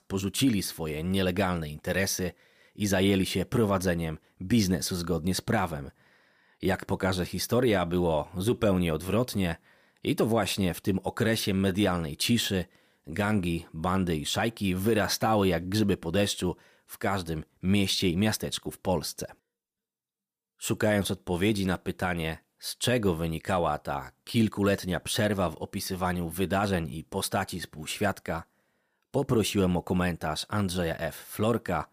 porzucili swoje nielegalne interesy i zajęli się prowadzeniem biznesu zgodnie z prawem. Jak pokaże historia, było zupełnie odwrotnie, i to właśnie w tym okresie medialnej ciszy gangi, bandy i szajki wyrastały jak grzyby po deszczu w każdym mieście i miasteczku w Polsce. Szukając odpowiedzi na pytanie, z czego wynikała ta kilkuletnia przerwa w opisywaniu wydarzeń i postaci z poprosiłem o komentarz Andrzeja F. Florka,